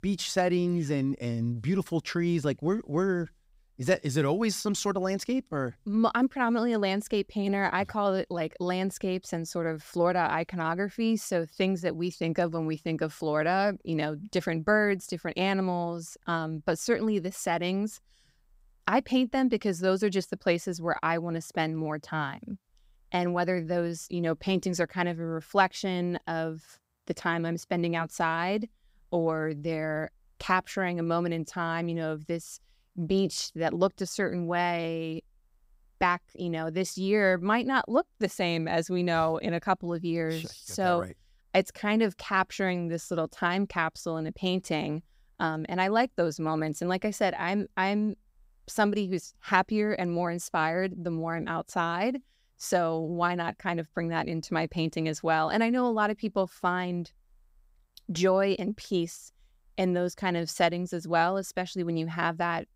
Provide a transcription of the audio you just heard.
beach settings and and beautiful trees. Like we're we're is that is it always some sort of landscape or i'm predominantly a landscape painter i call it like landscapes and sort of florida iconography so things that we think of when we think of florida you know different birds different animals um, but certainly the settings i paint them because those are just the places where i want to spend more time and whether those you know paintings are kind of a reflection of the time i'm spending outside or they're capturing a moment in time you know of this beach that looked a certain way back you know this year might not look the same as we know in a couple of years sure, so right. it's kind of capturing this little time capsule in a painting um, and I like those moments and like I said I'm I'm somebody who's happier and more inspired the more I'm outside so why not kind of bring that into my painting as well and I know a lot of people find joy and peace. In those kind of settings as well, especially when you have that